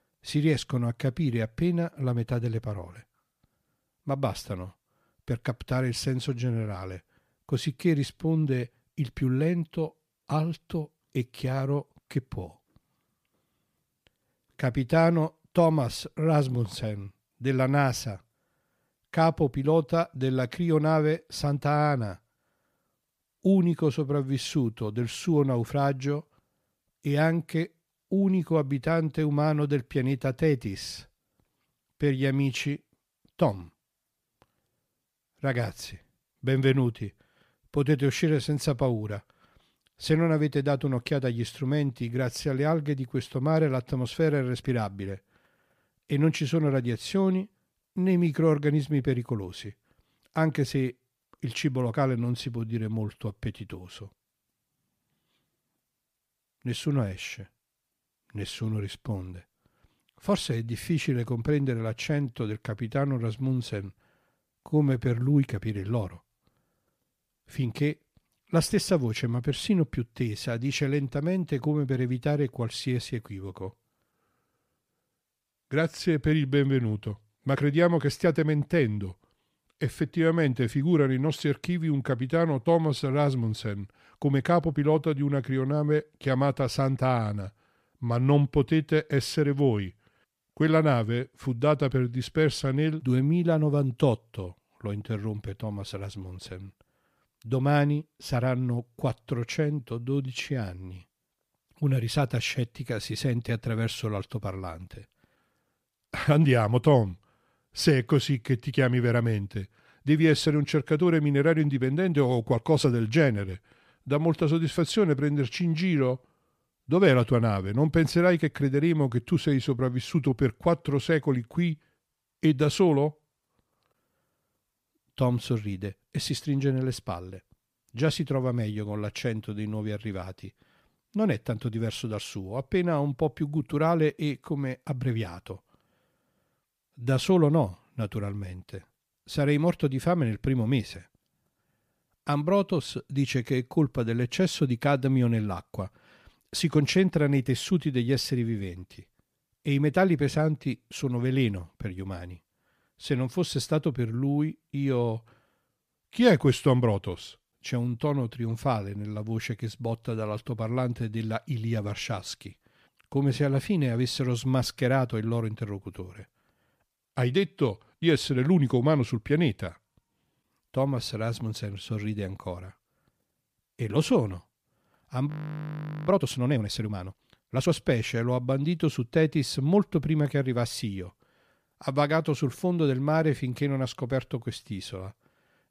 si riescono a capire appena la metà delle parole. Ma bastano per captare il senso generale, cosicché risponde il più lento, alto e chiaro che può. Capitano Thomas Rasmussen della NASA, capo pilota della crionave Santa Ana, unico sopravvissuto del suo naufragio, e anche unico abitante umano del pianeta Tetis. Per gli amici Tom. Ragazzi, benvenuti, potete uscire senza paura. Se non avete dato un'occhiata agli strumenti, grazie alle alghe di questo mare l'atmosfera è respirabile e non ci sono radiazioni né microorganismi pericolosi, anche se il cibo locale non si può dire molto appetitoso. Nessuno esce, nessuno risponde. Forse è difficile comprendere l'accento del capitano Rasmussen, come per lui capire il loro, finché la stessa voce, ma persino più tesa, dice lentamente, come per evitare qualsiasi equivoco: Grazie per il benvenuto, ma crediamo che stiate mentendo. Effettivamente figura nei nostri archivi un capitano Thomas Rasmussen come capo pilota di una crionave chiamata Santa Ana, ma non potete essere voi. Quella nave fu data per dispersa nel 2098, lo interrompe Thomas Rasmussen. Domani saranno 412 anni. Una risata scettica si sente attraverso l'altoparlante. Andiamo, Tom. Se è così che ti chiami veramente, devi essere un cercatore minerario indipendente o qualcosa del genere. Da molta soddisfazione prenderci in giro? Dov'è la tua nave? Non penserai che crederemo che tu sei sopravvissuto per quattro secoli qui e da solo? Tom sorride e si stringe nelle spalle. Già si trova meglio con l'accento dei nuovi arrivati: non è tanto diverso dal suo, appena un po' più gutturale e come abbreviato. Da solo no, naturalmente. Sarei morto di fame nel primo mese. Ambrotos dice che è colpa dell'eccesso di cadmio nell'acqua. Si concentra nei tessuti degli esseri viventi. E i metalli pesanti sono veleno per gli umani. Se non fosse stato per lui, io... Chi è questo Ambrotos? C'è un tono trionfale nella voce che sbotta dall'altoparlante della Ilia Varshaschi, come se alla fine avessero smascherato il loro interlocutore. Hai detto di essere l'unico umano sul pianeta. Thomas Rasmussen sorride ancora. E lo sono. Ambrotos non è un essere umano. La sua specie lo ha bandito su Tetis molto prima che arrivassi io. Ha vagato sul fondo del mare finché non ha scoperto quest'isola.